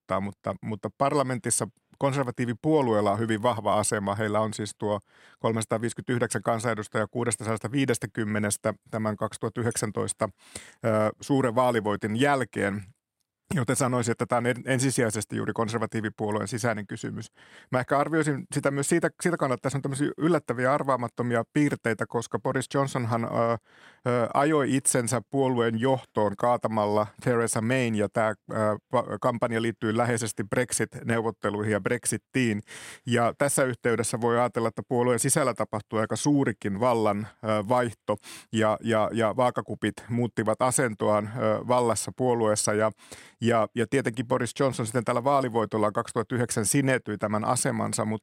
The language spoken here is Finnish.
mutta, mutta parlamentissa Konservatiivipuolueella on hyvin vahva asema. Heillä on siis tuo 359 kansanedustajaa 650 tämän 2019 suuren vaalivoitin jälkeen. Joten sanoisin, että tämä on ensisijaisesti juuri konservatiivipuolueen sisäinen kysymys. Mä ehkä arvioisin sitä myös siitä, siitä kannalta, että tässä on tämmöisiä yllättäviä arvaamattomia piirteitä, koska Boris Johnsonhan ää, ää, ajoi itsensä puolueen johtoon kaatamalla Theresa Mayn ja tämä ää, kampanja liittyy läheisesti Brexit-neuvotteluihin ja brexittiin. Ja tässä yhteydessä voi ajatella, että puolueen sisällä tapahtuu aika suurikin vallan ää, vaihto ja, ja, ja vaakakupit muuttivat asentoaan ää, vallassa puolueessa ja ja, ja tietenkin Boris Johnson sitten tällä vaalivoitolla 2009 sinetyi tämän asemansa,